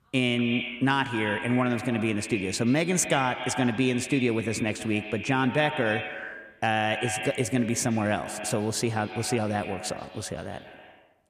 In not here, and one of them's going to be in the studio. So Megan Scott is going to be in the studio with us next week, but John Becker uh, is, is going to be somewhere else. So we'll see how we'll see how that works out. We'll see how that